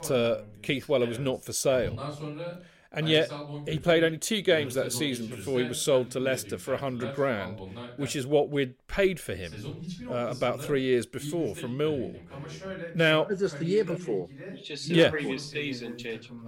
uh, Keith Weller was not for sale, and yet he played only two games that season before he was sold to Leicester for a hundred grand, which is what we'd paid for him uh, about three years before from Millwall. Now, it was this the year before? It was just the yeah. previous well, season,